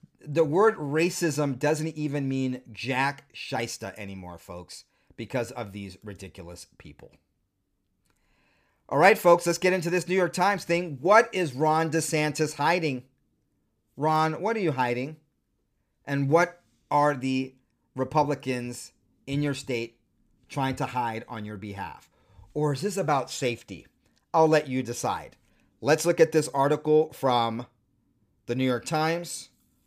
the word racism doesn't even mean Jack Shista anymore, folks, because of these ridiculous people. All right, folks, let's get into this New York Times thing. What is Ron DeSantis hiding? Ron, what are you hiding? And what are the Republicans in your state trying to hide on your behalf? Or is this about safety? I'll let you decide. Let's look at this article from the New York Times.